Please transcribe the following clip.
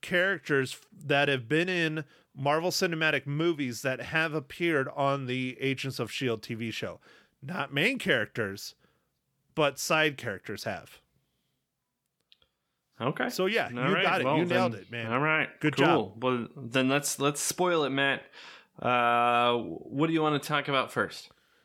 characters that have been in Marvel Cinematic movies that have appeared on the Agents of Shield TV show. Not main characters, but side characters have. Okay, so yeah, All you right. got it, well, you nailed then. it, man. All right, good cool. job. Well, then let's let's spoil it, Matt. Uh, what do you want to talk about first?